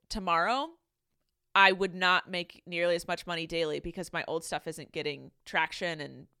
tomorrow i would not make nearly as much money daily because my old stuff isn't getting traction and